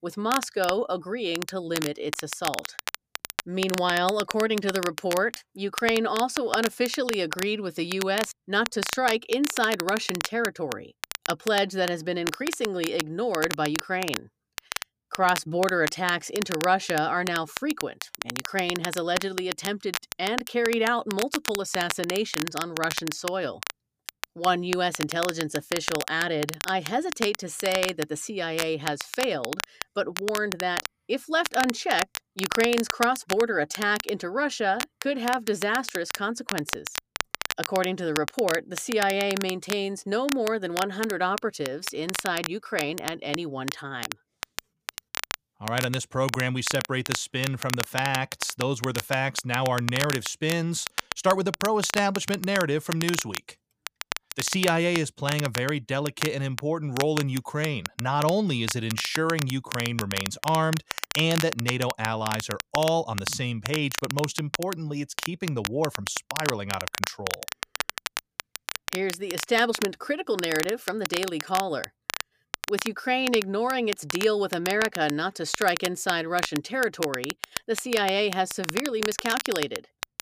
with Moscow agreeing to limit its assault. Meanwhile, according to the report, Ukraine also unofficially agreed with the U.S. not to strike inside Russian territory, a pledge that has been increasingly ignored by Ukraine. Cross border attacks into Russia are now frequent, and Ukraine has allegedly attempted and carried out multiple assassinations on Russian soil. One U.S. intelligence official added, I hesitate to say that the CIA has failed, but warned that, if left unchecked, Ukraine's cross border attack into Russia could have disastrous consequences. According to the report, the CIA maintains no more than 100 operatives inside Ukraine at any one time. All right, on this program, we separate the spin from the facts. Those were the facts. Now our narrative spins. Start with the pro establishment narrative from Newsweek. The CIA is playing a very delicate and important role in Ukraine. Not only is it ensuring Ukraine remains armed and that NATO allies are all on the same page, but most importantly, it's keeping the war from spiraling out of control. Here's the establishment critical narrative from the Daily Caller. With Ukraine ignoring its deal with America not to strike inside Russian territory the CIA has severely miscalculated